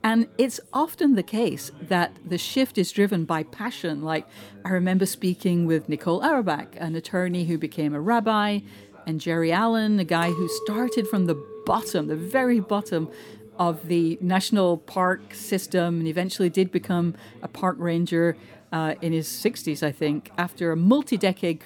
and it's often the case that the shift is driven by passion like i remember speaking with nicole araback an attorney who became a rabbi and jerry allen a guy who started from the bottom the very bottom of the national park system and eventually did become a park ranger uh, in his 60s, I think, after a multi-decade